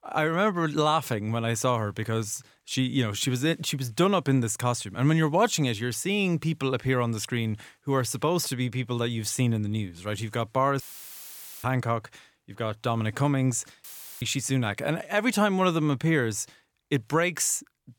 I remember laughing when I saw her because she you know she was in, she was done up in this costume and when you're watching it you're seeing people appear on the screen who are supposed to be people that you've seen in the news right you've got Boris Hancock you've got Dominic Cummings Rishi Sunak and every time one of them appears it breaks